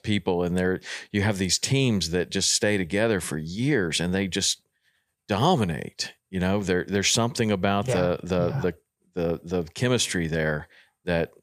people and they're you have these teams that just stay together for years and they just dominate you know there there's something about yeah. The, the, yeah. the the the the chemistry there that